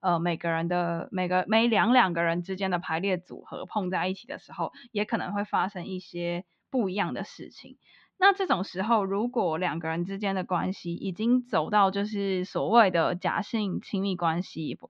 呃，每个人的每个每两两个人之间的排列组合碰在一起的时候，也可能。可能会发生一些不一样的事情。那这种时候，如果两个人之间的关系已经走到就是所谓的假性亲密关系